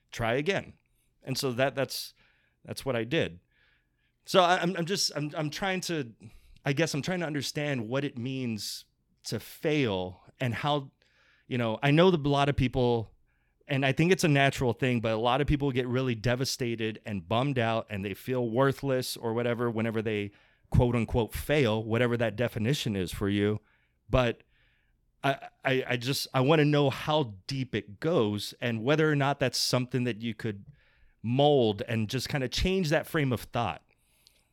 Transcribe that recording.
try again. And so that, that's, that's what I did. So I, I'm, I'm just, I'm, I'm trying to, I guess I'm trying to understand what it means to fail and how, you know, I know that a lot of people, and I think it's a natural thing, but a lot of people get really devastated and bummed out and they feel worthless or whatever, whenever they quote unquote fail, whatever that definition is for you but I, I I just i want to know how deep it goes and whether or not that's something that you could mold and just kind of change that frame of thought